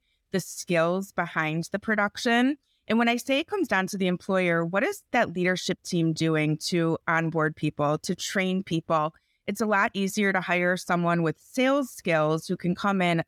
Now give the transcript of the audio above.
the skills behind the production. And when I say it comes down to the employer, what is that leadership team doing to onboard people, to train people? It's a lot easier to hire someone with sales skills who can come in,